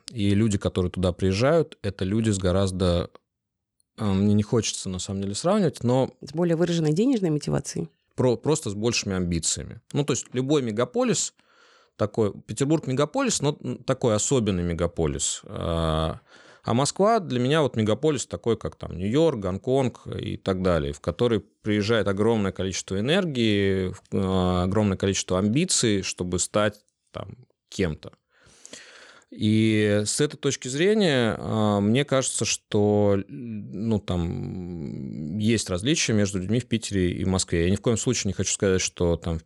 И люди, которые туда приезжают, это люди с гораздо... Мне не хочется, на самом деле, сравнивать, но... С более выраженной денежной мотивацией? Про- просто с большими амбициями. Ну, то есть любой мегаполис... Петербург мегаполис, но такой особенный мегаполис. А Москва для меня вот мегаполис такой, как там Нью-Йорк, Гонконг и так далее, в который приезжает огромное количество энергии, огромное количество амбиций, чтобы стать там, кем-то. И с этой точки зрения мне кажется, что ну, там, есть различия между людьми в Питере и в Москве. Я ни в коем случае не хочу сказать, что там в